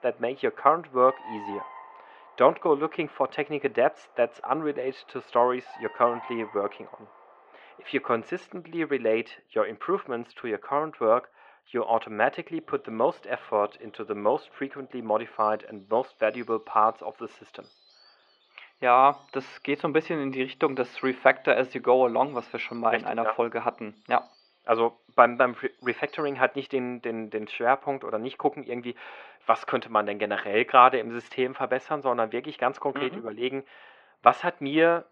that make your current work easier. Don't go looking for technical depths that's unrelated to stories you're currently working on. If you consistently relate your improvements to your current work, you automatically put the most effort into the most frequently modified and most valuable parts of the system. Ja, das geht so ein bisschen in die Richtung des Refactor as you go along, was wir schon mal in Richtig, einer Folge ja. hatten. Ja. Also beim, beim Refactoring hat nicht den, den, den Schwerpunkt oder nicht gucken irgendwie, was könnte man denn generell gerade im System verbessern, sondern wirklich ganz konkret mhm. überlegen, was hat mir